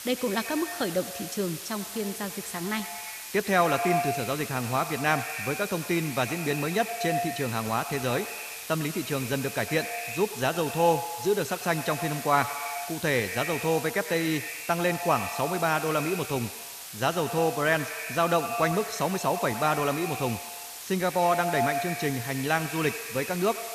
Đây cũng là các mức khởi động thị trường trong phiên giao dịch sáng nay. Tiếp theo là tin từ Sở Giao dịch Hàng hóa Việt Nam với các thông tin và diễn biến mới nhất trên thị trường hàng hóa thế giới. Tâm lý thị trường dần được cải thiện, giúp giá dầu thô giữ được sắc xanh trong phiên hôm qua. Cụ thể, giá dầu thô WTI tăng lên khoảng 63 đô la Mỹ một thùng, giá dầu thô Brent giao động quanh mức 66,3 đô la Mỹ một thùng. Singapore đang đẩy mạnh chương trình hành lang du lịch với các nước